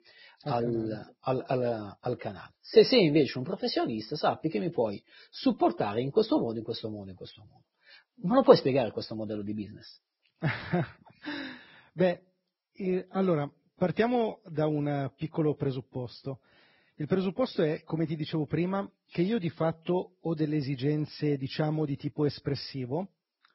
okay. al, al, al, al canale se sei invece un professionista sappi che mi puoi supportare in questo modo in questo modo in questo modo ma lo puoi spiegare questo modello di business Beh, eh, allora, partiamo da un piccolo presupposto. Il presupposto è, come ti dicevo prima, che io di fatto ho delle esigenze, diciamo, di tipo espressivo